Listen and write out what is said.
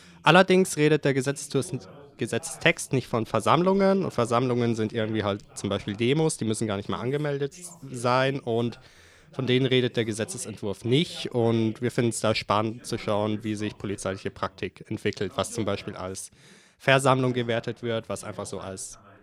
Allerdings redet der Gesetzestus- Gesetzestext nicht von Versammlungen. Und Versammlungen sind irgendwie halt zum Beispiel Demos, die müssen gar nicht mal angemeldet sein. Und von denen redet der Gesetzentwurf nicht. Und wir finden es da spannend zu schauen, wie sich polizeiliche Praktik entwickelt, was zum Beispiel als Versammlung gewertet wird, was einfach so als